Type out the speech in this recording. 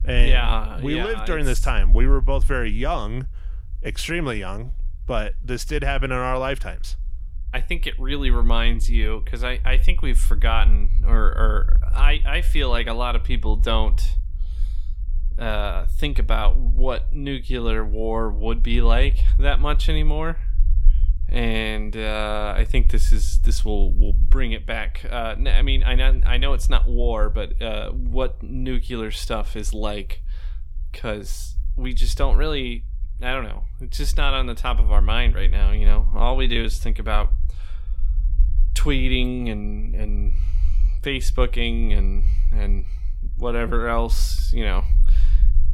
And yeah, we yeah, lived during it's... this time. We were both very young, extremely young, but this did happen in our lifetimes. I think it really reminds you because I, I think we've forgotten, or, or I, I feel like a lot of people don't uh, think about what nuclear war would be like that much anymore and uh i think this is this will will bring it back uh, i mean i know, i know it's not war but uh what nuclear stuff is like cuz we just don't really i don't know it's just not on the top of our mind right now you know all we do is think about tweeting and and facebooking and and whatever else you know